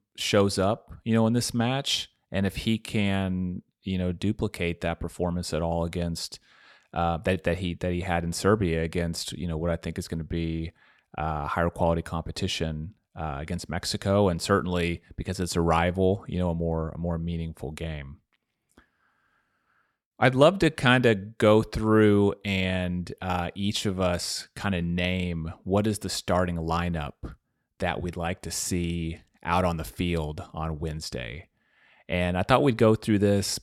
shows up you know in this match and if he can you know duplicate that performance at all against uh, that that he that he had in Serbia against you know what I think is going to be uh, higher quality competition. Uh, against Mexico and certainly because it's a rival, you know, a more a more meaningful game. I'd love to kind of go through and uh, each of us kind of name what is the starting lineup that we'd like to see out on the field on Wednesday. And I thought we'd go through this